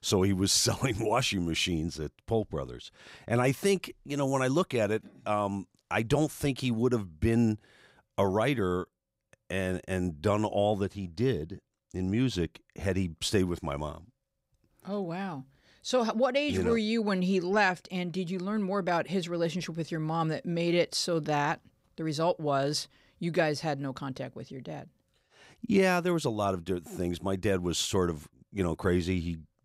so he was selling washing machines at pope brothers and i think you know when i look at it um, i don't think he would have been a writer and and done all that he did in music had he stayed with my mom oh wow so what age you know, were you when he left and did you learn more about his relationship with your mom that made it so that the result was you guys had no contact with your dad yeah there was a lot of different things my dad was sort of you know, crazy. He